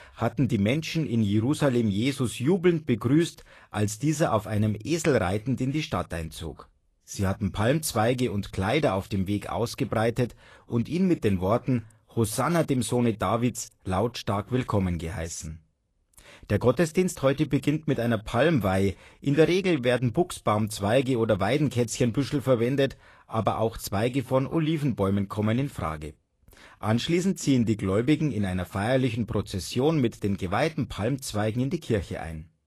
hatten die Menschen in Jerusalem Jesus jubelnd begrüßt, als dieser auf einem Esel reitend in die Stadt einzog. Sie hatten Palmzweige und Kleider auf dem Weg ausgebreitet und ihn mit den Worten Hosanna, dem Sohne Davids, lautstark willkommen geheißen. Der Gottesdienst heute beginnt mit einer Palmwei. In der Regel werden Buchsbaumzweige oder Weidenkätzchenbüschel verwendet, aber auch Zweige von Olivenbäumen kommen in Frage. Anschließend ziehen die Gläubigen in einer feierlichen Prozession mit den geweihten Palmzweigen in die Kirche ein.